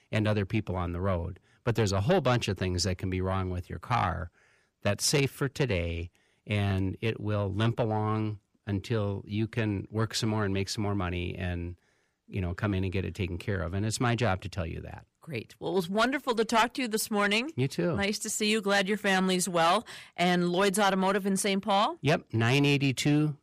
and other people on the road but there's a whole bunch of things that can be wrong with your car that's safe for today and it will limp along until you can work some more and make some more money and you know come in and get it taken care of and it's my job to tell you that Great. Well, it was wonderful to talk to you this morning. You too. Nice to see you. Glad your family's well. And Lloyd's Automotive in St. Paul? Yep. 982